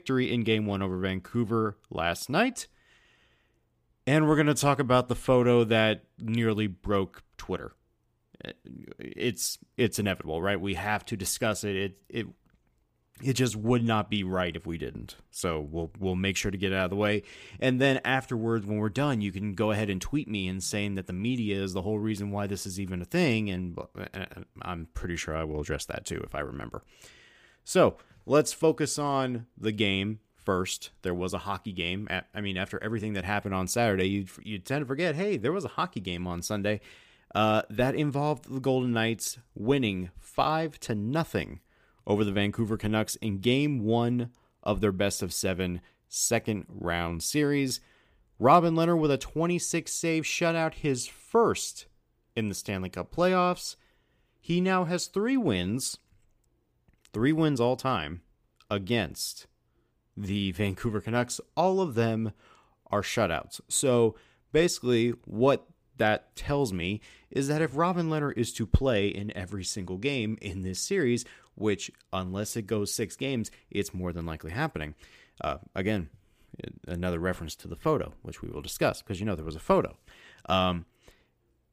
in Game One over Vancouver last night, and we're going to talk about the photo that nearly broke Twitter. It's it's inevitable, right? We have to discuss it. It it. It just would not be right if we didn't, so we'll we'll make sure to get it out of the way, and then afterwards, when we're done, you can go ahead and tweet me and saying that the media is the whole reason why this is even a thing, and I'm pretty sure I will address that too if I remember. So let's focus on the game first. There was a hockey game. I mean, after everything that happened on Saturday, you you tend to forget. Hey, there was a hockey game on Sunday uh, that involved the Golden Knights winning five to nothing. Over the Vancouver Canucks in game one of their best of seven second round series. Robin Leonard with a 26 save shutout, his first in the Stanley Cup playoffs. He now has three wins, three wins all time against the Vancouver Canucks. All of them are shutouts. So basically, what that tells me is that if Robin Leonard is to play in every single game in this series, which, unless it goes six games, it's more than likely happening. Uh, again, another reference to the photo, which we will discuss because you know there was a photo. Um,